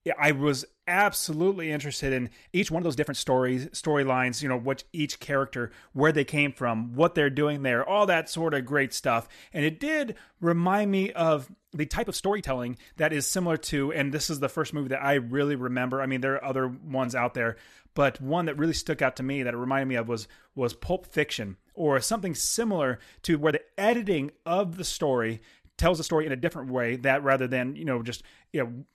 I was absolutely interested in each one of those different stories, storylines, you know, what each character, where they came from, what they're doing there, all that sort of great stuff. And it did remind me of. The type of storytelling that is similar to, and this is the first movie that I really remember. I mean, there are other ones out there, but one that really stuck out to me that it reminded me of was was Pulp Fiction or something similar to where the editing of the story tells the story in a different way that rather than you know just you know